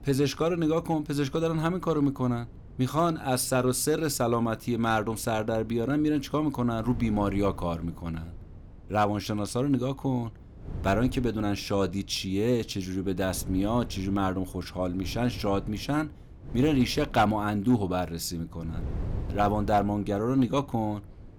پزشکا رو نگاه کن پزشکا دارن همین کارو میکنن میخوان از سر و سر سلامتی مردم سر در بیارن میرن چیکار میکنن رو بیماریها کار میکنن روانشناسا رو نگاه کن برای اینکه بدونن شادی چیه چجوری به دست میاد چجوری مردم خوشحال میشن شاد میشن میرن ریشه غم و اندوه رو بررسی میکنن روان درمانگرا رو نگاه کن